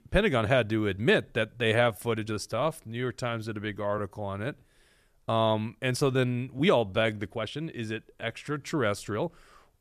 Pentagon had to admit that they have footage of this stuff. the stuff. New York Times did a big article on it, um, and so then we all beg the question: Is it extraterrestrial,